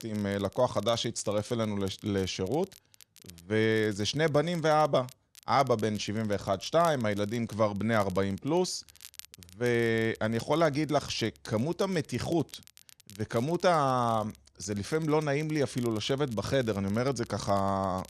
עם לקוח חדש שהצטרף אלינו לשירות. וזה שני בנים ואבא. אבא בן 71-2, הילדים כבר בני 40 פלוס. ואני יכול להגיד לך שכמות המתיחות וכמות ה... זה לפעמים לא נעים לי אפילו לשבת בחדר, אני אומר את זה